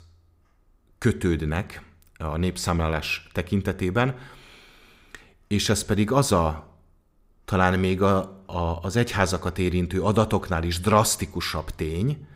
kötődnek a népszámlálás tekintetében, és ez pedig az a, talán még a, a, az egyházakat érintő adatoknál is drasztikusabb tény,